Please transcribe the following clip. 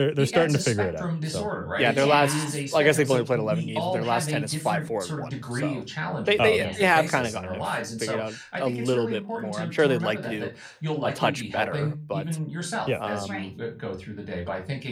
they're starting to figure it out. So, yeah, their last. I guess they've only played eleven games, but their last ten is five, four, and one. So. They, they, oh, okay. they have kind of gotten it figured out a little bit more. I'm sure they'd like to do a touch better, but yeah. Um,